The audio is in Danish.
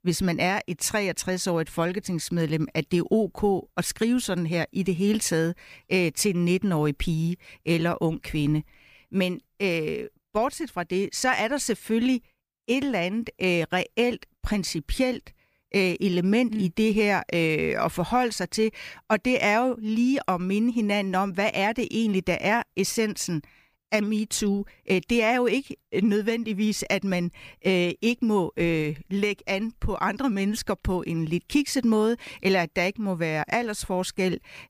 hvis man er et 63-årigt folketingsmedlem, at det er ok at skrive sådan her i det hele taget øh, til en 19-årig pige eller ung kvinde. Men øh, Bortset fra det, så er der selvfølgelig et eller andet øh, reelt principielt øh, element i det her øh, at forholde sig til. Og det er jo lige at minde hinanden om, hvad er det egentlig, der er essensen af MeToo. Øh, det er jo ikke nødvendigvis, at man øh, ikke må øh, lægge an på andre mennesker på en lidt kikset måde, eller at der ikke må være aldersforskel